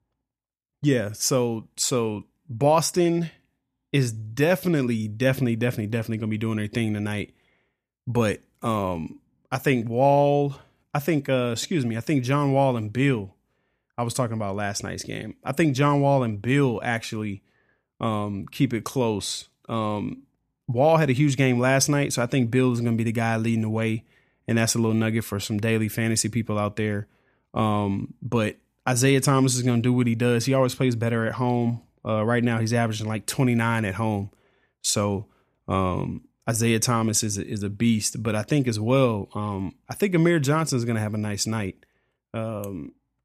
yeah, so, so Boston, is definitely, definitely, definitely, definitely going to be doing their thing tonight. But um, I think Wall, I think, uh, excuse me, I think John Wall and Bill, I was talking about last night's game. I think John Wall and Bill actually um, keep it close. Um, Wall had a huge game last night, so I think Bill is going to be the guy leading the way. And that's a little nugget for some daily fantasy people out there. Um, but Isaiah Thomas is going to do what he does. He always plays better at home. Uh, right now, he's averaging like twenty nine at home. So um, Isaiah Thomas is a, is a beast. But I think as well, um, I think Amir Johnson is going to have a nice night. Um,